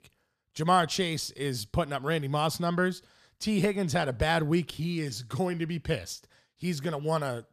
Jamar Chase is putting up Randy Moss numbers. T. Higgins had a bad week. He is going to be pissed. He's gonna want to